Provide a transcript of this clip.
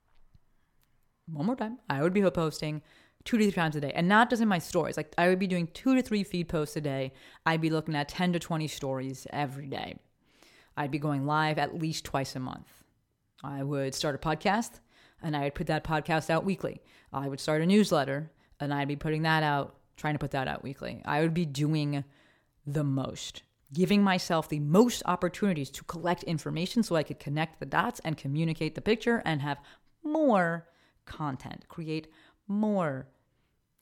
One more time. I would be posting two to three times a day. And not just in my stories. Like I would be doing two to three feed posts a day. I'd be looking at 10 to 20 stories every day. I'd be going live at least twice a month. I would start a podcast and I'd put that podcast out weekly. I would start a newsletter and I'd be putting that out, trying to put that out weekly. I would be doing. The most giving myself the most opportunities to collect information so I could connect the dots and communicate the picture and have more content. Create more